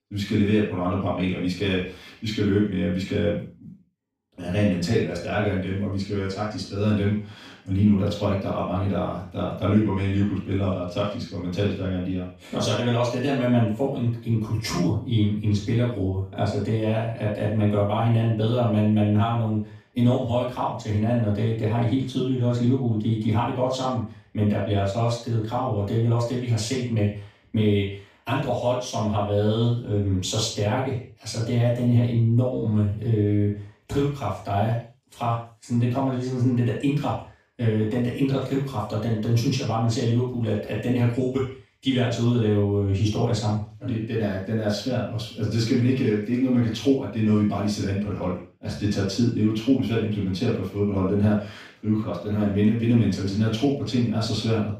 Så vi skal levere på nogle andre parametre, vi skal, vi skal løbe mere, vi skal rent mentalt være stærkere end dem, og vi skal være taktisk bedre end dem. Og lige nu, der tror jeg ikke, der er ret mange, der, der, der løber med en Liverpool-spiller, og der er taktisk og mentalt stærkere end de er Og så er det vel også det der med, at man får en, en kultur i en, en spillergruppe. Altså det er, at, at man gør bare hinanden bedre, men man har nogle enormt høje krav til hinanden, og det, det har I de helt tydeligt også i Liverpool. De, de har det godt sammen, men der bliver altså også stillet krav, og det er vel også det, vi har set med med andre hold, som har været øh, så stærke. Altså det er den her enorme... Øh, drivkraft, der er fra... Sådan det kommer ligesom sådan det der indre, øh, den der indre drivkraft, og den, den synes jeg bare, man ser i Liverpool, at, at den her gruppe, de vil altså ud og lave øh, historie sammen. Og det, den, er, den er svær Altså, det, skal man ikke, det er ikke noget, man kan tro, at det er noget, vi bare lige sætter ind på et hold. Altså, det tager tid. Det er utroligt svært at implementere på et fodboldhold. Den her drivkraft, den her mind- vindermentalitet, den her tro på ting, er så svært at,